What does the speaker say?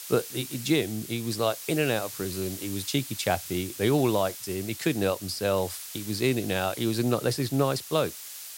but he, Jim—he was like in and out of prison. He was cheeky chappy. They all liked him. He couldn't help himself. He was in it now. He was a this nice bloke.